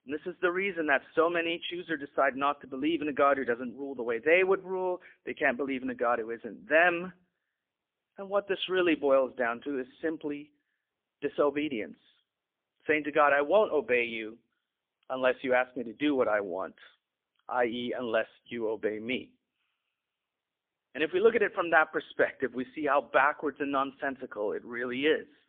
And this is the reason that so many choose or decide not to believe in a God who doesn't rule the way they would rule. They can't believe in a God who isn't them. And what this really boils down to is simply. Disobedience, saying to God, I won't obey you unless you ask me to do what I want, i.e., unless you obey me. And if we look at it from that perspective, we see how backwards and nonsensical it really is.